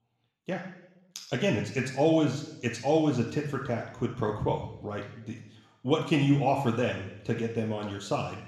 Yeah. Again, it's, it's always, it's always a tit for tat quid pro quo, right? The, what can you offer them to get them on your side?